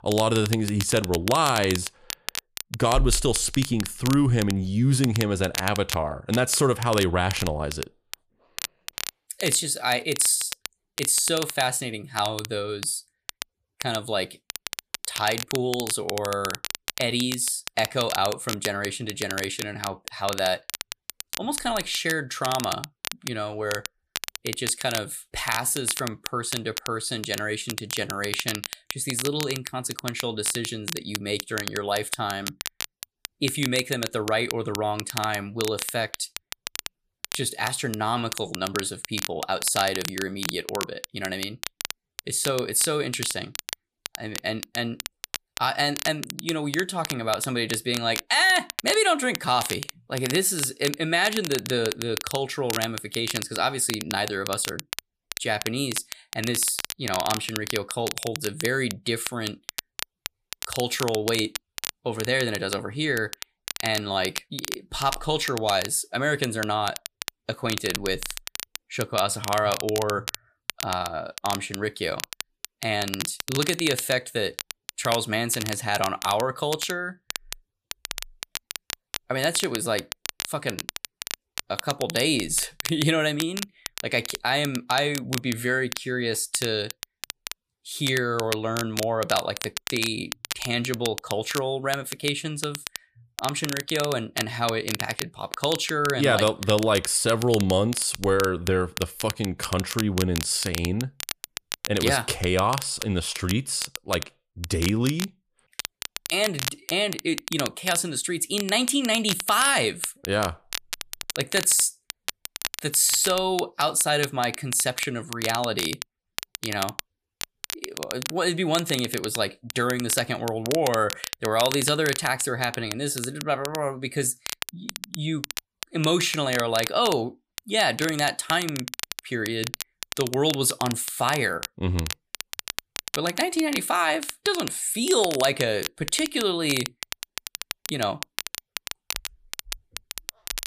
a lot of the things that he said were lies. God was still speaking through him and using him as an avatar. And that's sort of how they rationalize it. It's just I it's it's so fascinating how those kind of like tide pools or eddies echo out from generation to generation and how, how that almost kind of like shared trauma. You know, where it just kind of passes from person to person, generation to generation. just these little inconsequential decisions that you make during your lifetime, if you make them at the right or the wrong time, will affect just astronomical numbers of people outside of your immediate orbit. You know what I mean it's so it's so interesting and and and uh, and and you know you're talking about somebody just being like, "Eh, maybe don't drink coffee." Like this is imagine the the, the cultural ramifications because obviously neither of us are Japanese and this you know Amshinrikio cult holds a very different cultural weight over there than it does over here and like pop culture wise Americans are not acquainted with Shoko Asahara or uh, Amshinrikio and look at the effect that Charles Manson has had on our culture i mean that shit was like fucking a couple days you know what i mean like i, I am i would be very curious to hear or learn more about like the, the tangible cultural ramifications of amchun and and how it impacted pop culture and yeah like, the, the like several months where they're, the fucking country went insane and it yeah. was chaos in the streets like daily and, and, it you know, chaos in the streets in 1995. Yeah. Like that's that's so outside of my conception of reality, you know. It'd be one thing if it was like during the Second World War, there were all these other attacks that were happening. And this is Because you emotionally are like, oh, yeah, during that time period, the world was on fire. Mm-hmm. But like 1995 doesn't feel like a particularly, you know,